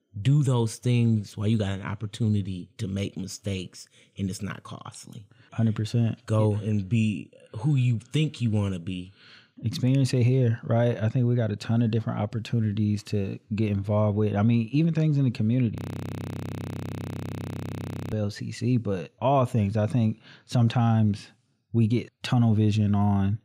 Do those things while you got an opportunity to make mistakes and it's not costly. 100%. Go yeah. and be who you think you want to be. Experience it here, right? I think we got a ton of different opportunities to get involved with. I mean, even things in the community LCC, but all things. I think sometimes we get tunnel vision on